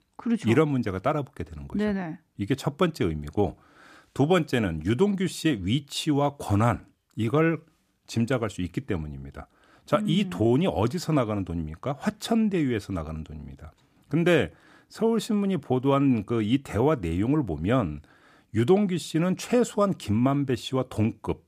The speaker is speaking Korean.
그렇죠. 이런 문제가 따라 붙게 되는 거죠 네네. 이게 첫 번째 의미고 두 번째는 유동규 씨의 위치와 권한 이걸 짐작할 수 있기 때문입니다 자, 음. 이 돈이 어디서 나가는 돈입니까 화천대유에서 나가는 돈입니다 근데 서울신문이 보도한 그이 대화 내용을 보면 유동규 씨는 최소한 김만배 씨와 동급